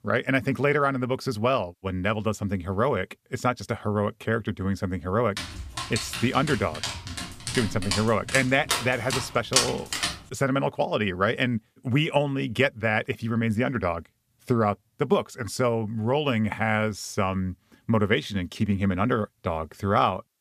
right? And I think later on in the books as well, when Neville does something heroic, it's not just a heroic character doing something heroic, it's the underdog doing something heroic. And that that has a special sentimental quality, right? And we only get that if he remains the underdog throughout the books. And so Rowling has some motivation in keeping him an underdog throughout.